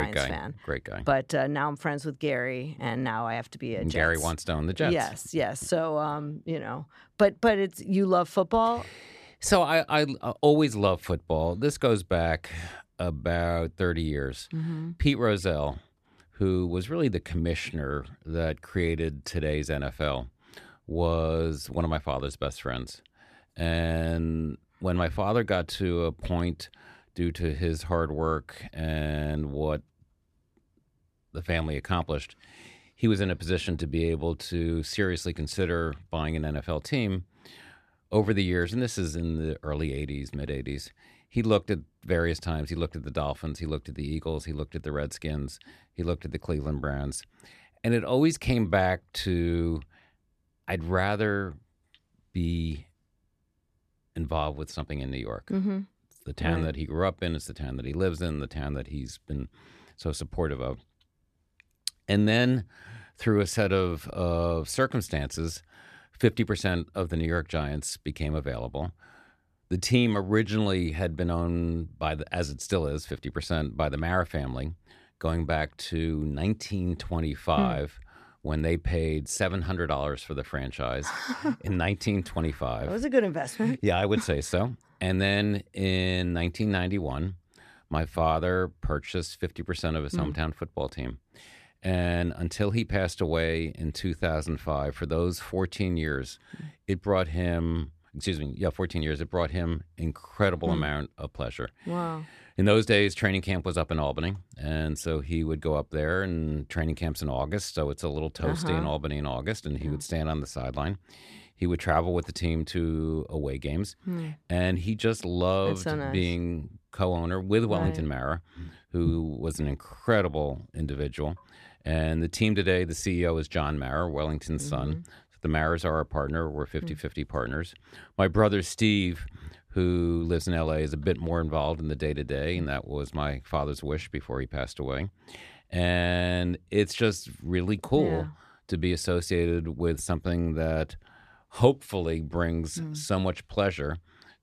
great fan, great guy. But uh, now I'm friends with Gary, and now I have to be a and Jets. Gary wants to own the Jets. Yes, yes. So um, you know, but but it's you love football. So I, I always love football. This goes back about 30 years. Mm-hmm. Pete Rozelle, who was really the commissioner that created today's NFL, was one of my father's best friends, and when my father got to a point. Due to his hard work and what the family accomplished, he was in a position to be able to seriously consider buying an NFL team over the years. And this is in the early 80s, mid 80s. He looked at various times. He looked at the Dolphins. He looked at the Eagles. He looked at the Redskins. He looked at the Cleveland Browns. And it always came back to I'd rather be involved with something in New York. hmm the town right. that he grew up in is the town that he lives in, the town that he's been so supportive of. and then, through a set of uh, circumstances, 50% of the new york giants became available. the team originally had been owned by, the, as it still is, 50% by the mara family, going back to 1925 mm-hmm. when they paid $700 for the franchise in 1925. it was a good investment. yeah, i would say so and then in 1991 my father purchased 50% of his hometown mm. football team and until he passed away in 2005 for those 14 years it brought him excuse me yeah 14 years it brought him incredible mm. amount of pleasure Wow. in those days training camp was up in albany and so he would go up there and training camps in august so it's a little toasty uh-huh. in albany in august and he yeah. would stand on the sideline he would travel with the team to away games. Mm. And he just loved so nice. being co owner with right. Wellington Mara, who was an incredible individual. And the team today, the CEO is John Mara, Wellington's son. Mm-hmm. So the Mara's are our partner. We're 50 50 mm. partners. My brother, Steve, who lives in LA, is a bit more involved in the day to day. And that was my father's wish before he passed away. And it's just really cool yeah. to be associated with something that hopefully brings mm. so much pleasure